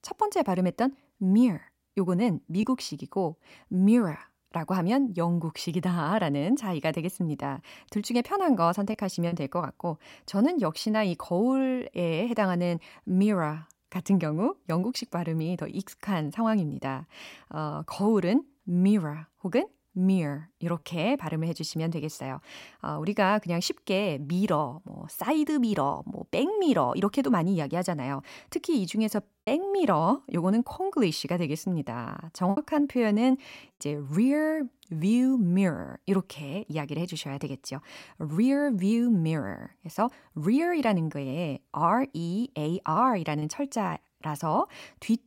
첫 번째 발음했던 mirror, 요거는 미국식이고 mirror라고 하면 영국식이다 라는 차이가 되겠습니다. 둘 중에 편한 거 선택하시면 될것 같고 저는 역시나 이 거울에 해당하는 mirror 같은 경우 영국식 발음이 더 익숙한 상황입니다. 어, 거울은 mirror 혹은 미러 이렇게 발음을 해주시면 되겠어요. 아, 우리가 그냥 쉽게 미러, 뭐 사이드 미러, 뭐 미러 이렇게도 많이 이야기하잖아요. 특히 이 중에서 백 미러 요거는 콩글리시가 되겠습니다. 정확한 표현은 이제 rear view mirror 이렇게 이야기를 해주셔야 되겠죠. rear view mirror에서 rear 이라는 거에 R E A R 이라는 철자 라서